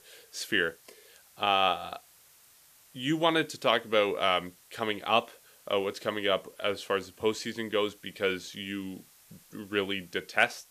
sphere. Uh, you wanted to talk about um, coming up, uh, what's coming up as far as the postseason goes, because you... Really detest